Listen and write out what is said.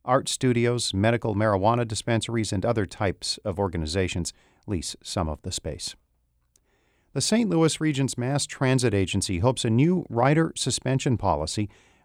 art studios, medical marijuana dispensaries, and other types of organizations lease some of the space the st louis region's mass transit agency hopes a new rider suspension policy